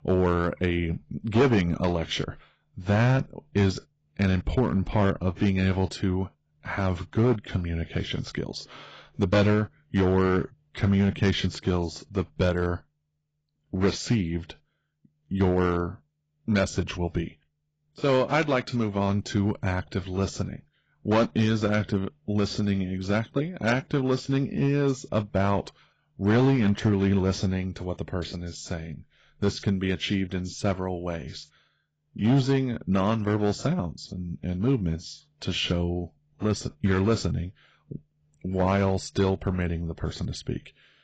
or a giving a lecture that is an important part of being able to have good communication skills the better your communication skills the better received your message will be so i'd like to move on to active listening what is active listening exactly active listening is about really and truly listening to what the person is saying this can be achieved in several ways, using nonverbal sounds and, and movements to show listen you're listening, while still permitting the person to speak.